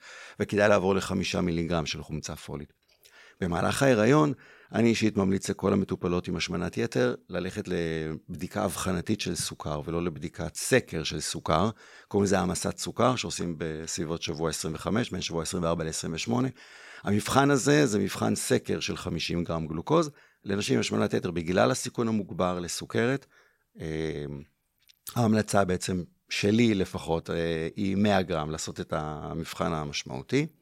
וכדאי לעבור לחמישה מיליגרם של חומצה פולית. במהלך ההיריון אני אישית ממליץ לכל המטופלות עם השמנת יתר ללכת לבדיקה אבחנתית של סוכר ולא לבדיקת סקר של סוכר. קוראים לזה העמסת סוכר שעושים בסביבות שבוע 25, בין שבוע 24 ל-28. המבחן הזה זה מבחן סקר של 50 גרם גלוקוז. לנשים עם השמנת יתר בגלל הסיכון המוגבר לסוכרת, ההמלצה בעצם, שלי לפחות, היא 100 גרם לעשות את המבחן המשמעותי.